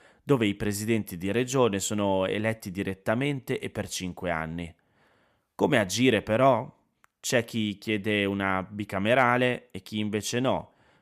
dove i presidenti di regione sono eletti direttamente e per cinque anni. Come agire però? C'è chi chiede una bicamerale e chi invece no.